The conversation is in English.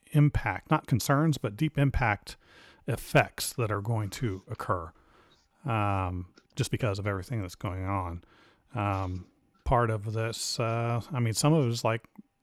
impact not concerns but deep impact effects that are going to occur um just because of everything that's going on um part of this uh I mean some of it's like